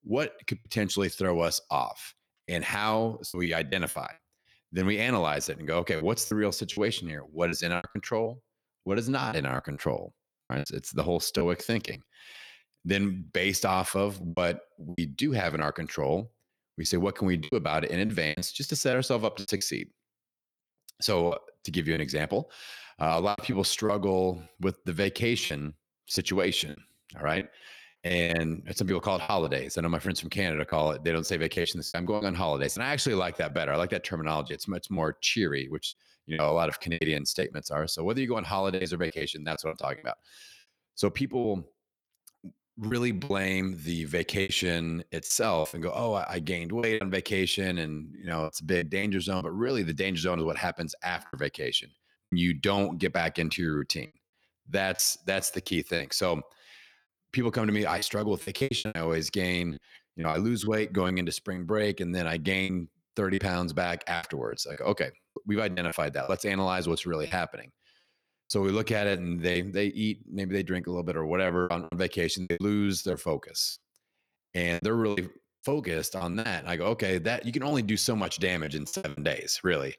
what could potentially throw us off, and how? So we identify, then we analyze it and go. Okay, what's the real situation here? What is in our control? What is not in our control? All right, it's, it's the whole Stoic thinking. Then based off of what we do have in our control. We say, what can we do about it in advance, just to set ourselves up to succeed? So, uh, to give you an example, uh, a lot of people struggle with the vacation situation. All right, and some people call it holidays. I know my friends from Canada call it. They don't say vacation; they say I'm going on holidays, and I actually like that better. I like that terminology; it's much more cheery, which you know a lot of Canadian statements are. So, whether you go on holidays or vacation, that's what I'm talking about. So, people. Really blame the vacation itself and go, Oh, I gained weight on vacation and you know, it's a big danger zone. But really, the danger zone is what happens after vacation when you don't get back into your routine. That's that's the key thing. So, people come to me, I struggle with vacation, I always gain, you know, I lose weight going into spring break and then I gain 30 pounds back afterwards. Like, okay, we've identified that, let's analyze what's really happening. So we look at it and they, they eat, maybe they drink a little bit or whatever on, on vacation, they lose their focus. And they're really focused on that. And I go, okay, that you can only do so much damage in seven days, really.